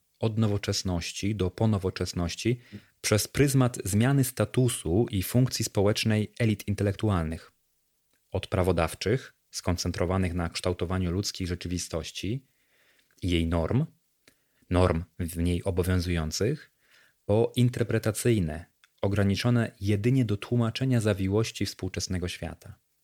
od nowoczesności do ponowoczesności – przez pryzmat zmiany statusu i funkcji społecznej elit intelektualnych od prawodawczych, skoncentrowanych na kształtowaniu ludzkiej rzeczywistości i jej norm, norm w niej obowiązujących, po interpretacyjne, ograniczone jedynie do tłumaczenia zawiłości współczesnego świata.